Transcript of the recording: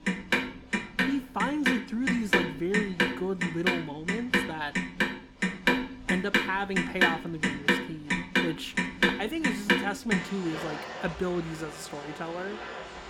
he finds it through these like very good little moments that end up having payoff in the grander scheme, which I think is just a testament to his like abilities as a storyteller.